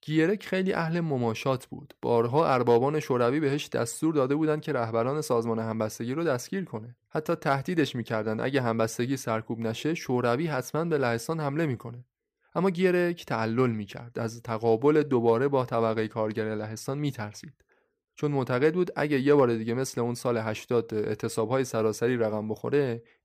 گیرک خیلی اهل مماشات بود بارها اربابان شوروی بهش دستور داده بودند که رهبران سازمان همبستگی رو دستگیر کنه حتی تهدیدش میکردند اگه همبستگی سرکوب نشه شوروی حتما به لهستان حمله میکنه اما گیره که تعلل میکرد از تقابل دوباره با طبقه کارگر لهستان میترسید چون معتقد بود اگه یه بار دیگه مثل اون سال 80 اعتصاب سراسری رقم بخوره